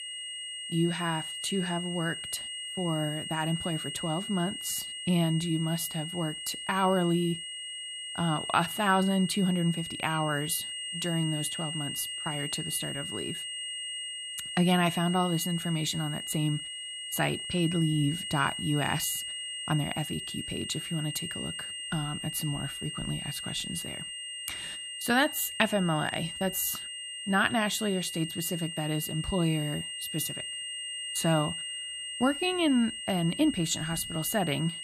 You have to have worked for that employer for twelve months, and you must have worked hourly, a uh, thousand two hundred and fifty hours during those twelve months prior to the start of leave. Again, I found all this information on that same site, paidleave.us, on their FAQ page, if you want to take a look um, at some more frequently asked questions there. So that's FMLA. That's not nationally or state specific, that is employer specific. So, working in an inpatient hospital setting,